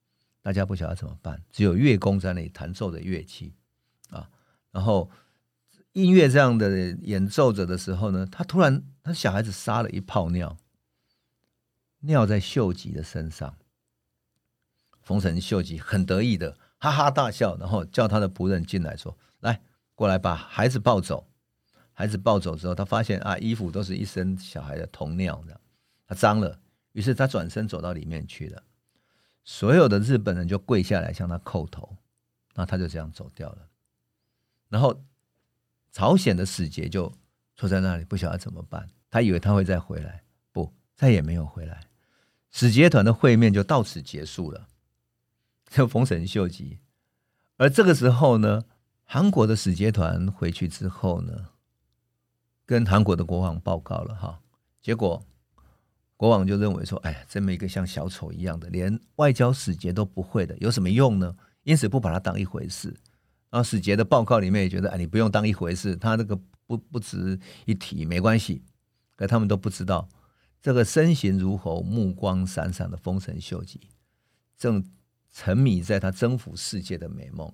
。大家不晓得怎么办，只有月宫在那里弹奏着乐器啊。然后音乐这样的演奏着的时候呢，他突然，他小孩子撒了一泡尿，尿在秀吉的身上。丰臣秀吉很得意的。哈哈大笑，然后叫他的仆人进来说：“来，过来把孩子抱走。”孩子抱走之后，他发现啊，衣服都是一身小孩的童尿的，他脏了。于是他转身走到里面去了。所有的日本人就跪下来向他叩头，那他就这样走掉了。然后朝鲜的使节就坐在那里，不晓得怎么办。他以为他会再回来，不，再也没有回来。使节团的会面就到此结束了。叫丰臣秀吉，而这个时候呢，韩国的使节团回去之后呢，跟韩国的国王报告了哈，结果国王就认为说，哎呀，这么一个像小丑一样的，连外交使节都不会的，有什么用呢？因此不把他当一回事。然后使节的报告里面也觉得，哎，你不用当一回事，他这个不不值一提，没关系。可他们都不知道，这个身形如猴、目光闪闪的丰臣秀吉正。沉迷在他征服世界的美梦